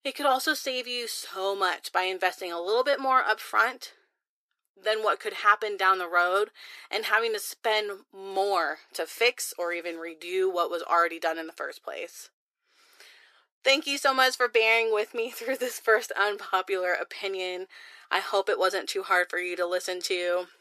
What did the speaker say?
it could also save you so much by investing a little bit more up front than what could happen down the road and having to spend more to fix or even redo what was already done in the first place. Thank you so much for bearing with me through this first unpopular opinion. I hope it wasn't too hard for you to listen to.